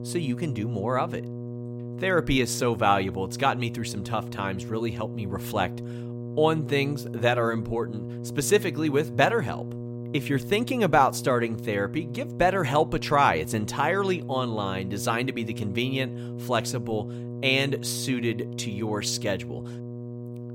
so you can do more of it. Therapy is so valuable. It's gotten me through some tough times, really helped me reflect on things that are important, specifically with BetterHelp. If you're thinking about starting therapy, give BetterHelp a try. It's entirely online, designed to be the convenient, flexible, and suited to your schedule.